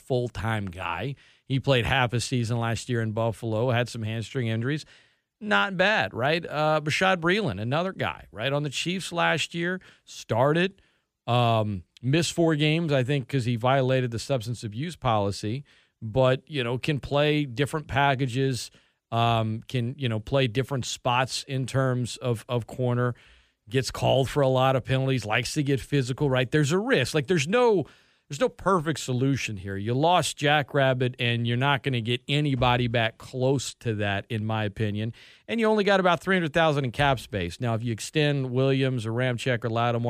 full-time guy he played half a season last year in Buffalo. Had some hamstring injuries, not bad, right? Uh, Bashad Breland, another guy, right, on the Chiefs last year, started, um, missed four games, I think, because he violated the substance abuse policy. But you know, can play different packages, um, can you know, play different spots in terms of of corner. Gets called for a lot of penalties. Likes to get physical, right? There's a risk. Like, there's no. There's no perfect solution here. You lost Jackrabbit, and you're not going to get anybody back close to that, in my opinion. And you only got about three hundred thousand in cap space now. If you extend Williams or Ramchek or